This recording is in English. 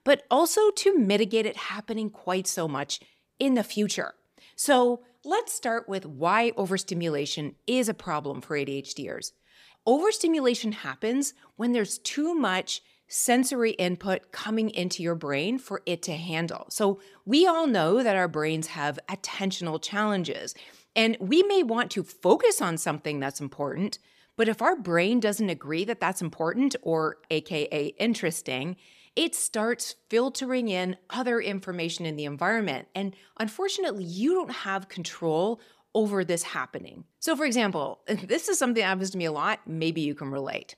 but also to mitigate it happening quite so much in the future. So, Let's start with why overstimulation is a problem for ADHDers. Overstimulation happens when there's too much sensory input coming into your brain for it to handle. So, we all know that our brains have attentional challenges, and we may want to focus on something that's important, but if our brain doesn't agree that that's important or AKA interesting, it starts filtering in other information in the environment. And unfortunately, you don't have control over this happening. So, for example, if this is something that happens to me a lot. Maybe you can relate